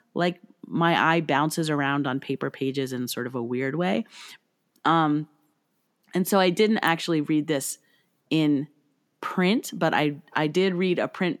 like my eye bounces around on paper pages in sort of a weird way. Um and so I didn't actually read this in print, but I I did read a print